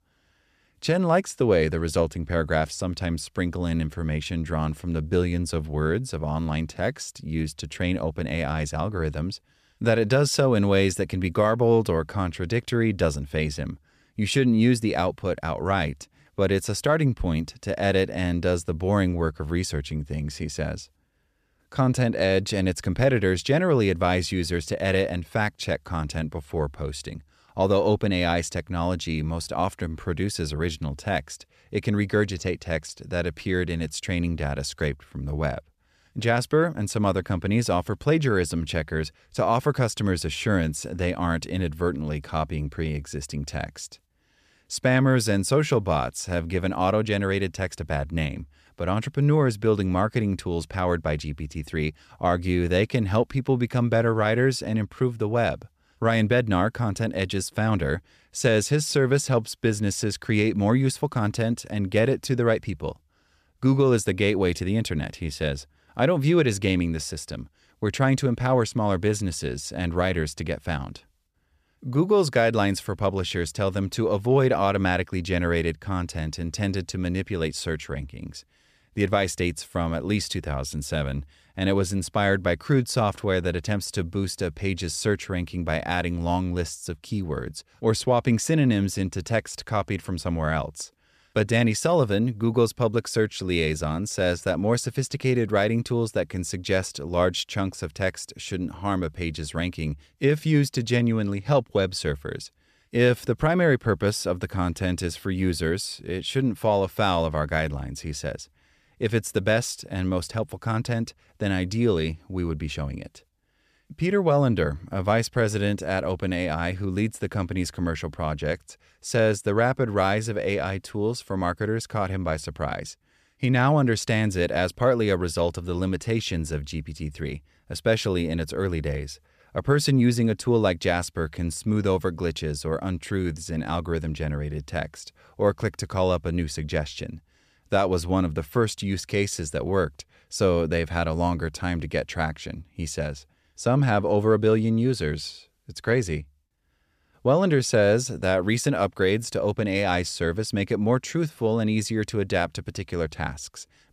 Chen likes the way the resulting paragraphs sometimes sprinkle in information drawn from the billions of words of online text used to train OpenAI's algorithms. That it does so in ways that can be garbled or contradictory doesn't faze him. You shouldn't use the output outright, but it's a starting point to edit and does the boring work of researching things, he says. Content Edge and its competitors generally advise users to edit and fact-check content before posting. Although OpenAI's technology most often produces original text, it can regurgitate text that appeared in its training data scraped from the web. Jasper and some other companies offer plagiarism checkers to offer customers assurance they aren't inadvertently copying pre existing text. Spammers and social bots have given auto generated text a bad name, but entrepreneurs building marketing tools powered by GPT 3 argue they can help people become better writers and improve the web. Brian Bednar, Content Edge's founder, says his service helps businesses create more useful content and get it to the right people. Google is the gateway to the internet, he says. I don't view it as gaming the system. We're trying to empower smaller businesses and writers to get found. Google's guidelines for publishers tell them to avoid automatically generated content intended to manipulate search rankings. The advice dates from at least 2007, and it was inspired by crude software that attempts to boost a page's search ranking by adding long lists of keywords or swapping synonyms into text copied from somewhere else. But Danny Sullivan, Google's public search liaison, says that more sophisticated writing tools that can suggest large chunks of text shouldn't harm a page's ranking if used to genuinely help web surfers. If the primary purpose of the content is for users, it shouldn't fall afoul of our guidelines, he says if it's the best and most helpful content, then ideally we would be showing it. Peter Wellender, a vice president at OpenAI who leads the company's commercial projects, says the rapid rise of AI tools for marketers caught him by surprise. He now understands it as partly a result of the limitations of GPT-3, especially in its early days. A person using a tool like Jasper can smooth over glitches or untruths in algorithm-generated text or click to call up a new suggestion. That was one of the first use cases that worked, so they've had a longer time to get traction, he says. Some have over a billion users. It's crazy. Wellender says that recent upgrades to OpenAI's service make it more truthful and easier to adapt to particular tasks,